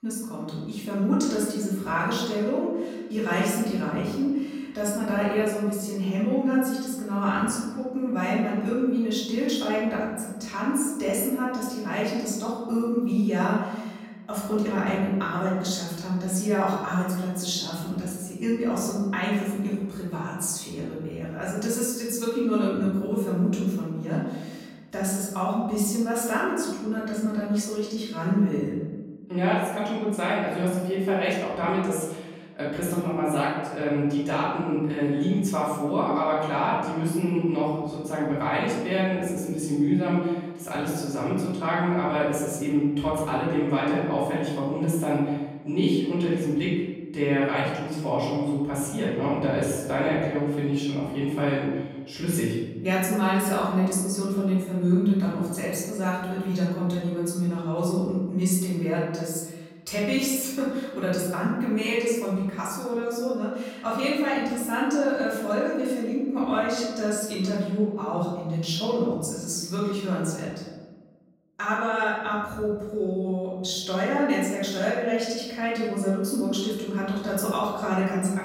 kommt. Und ich vermute, dass diese Fragestellung, wie reich sind die Reichen, dass man da eher so ein bisschen Hemmungen hat sich das genauer anzugucken, weil man irgendwie eine stillschweigende Akzeptanz dessen hat, dass die Reichen das doch irgendwie ja aufgrund ihrer eigenen Arbeit geschafft haben, dass sie ja auch Arbeitsplätze schaffen und dass es hier irgendwie auch so ein Eingriff in ihre Privatsphäre wäre. Also, das ist jetzt wirklich nur eine grobe Vermutung von mir, dass das auch ein bisschen was damit zu tun hat, dass man da nicht so richtig ran will. Ja, das kann schon gut sein. Also du hast auf jeden Fall recht, auch damit, dass Christoph nochmal sagt, die Daten liegen zwar vor, aber klar, die müssen noch sozusagen bereinigt werden. Es ist ein bisschen mühsam, das alles zusammenzutragen, aber es ist eben trotz alledem weiterhin auffällig, warum das dann nicht unter diesem Blick der Reichtumsforschung so passiert. Und da ist deine Erklärung, finde ich, schon auf jeden Fall schlüssig. Ja, zumal das ja auch in der Diskussion von den Vermögenden dann oft selbst gesagt wird, wie dann kommt dann jemand zu mir nach Hause und misst den Wert des Teppichs oder des Wandgemäldes von Picasso oder so. Ne? Auf jeden Fall interessante Folge. Wir verlinken euch das Interview auch in den Show Notes. Es ist wirklich hörenswert. Aber apropos Steuer, Netzwerk Steuergerechtigkeit, die Rosa-Luxemburg-Stiftung hat doch dazu auch gerade ganz